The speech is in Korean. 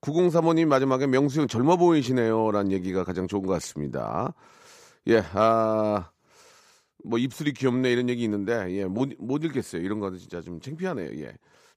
903호 님 마지막에 명수 형 젊어 보이시네요라는 얘기가 가장 좋은 것 같습니다. 예. 아뭐 입술이 귀엽네 이런 얘기 있는데 예못못 읽겠어요 이런 거는 진짜 좀 창피하네요